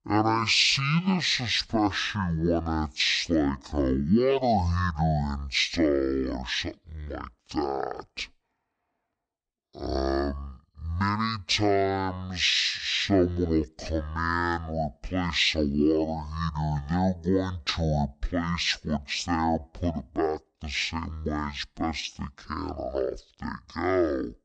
And I see this especially when it's like a water heater install or something like that. Um, many times, someone will come in, replace a water heater. They're going to replace what's there, put it back the same way as best they can, and off they go.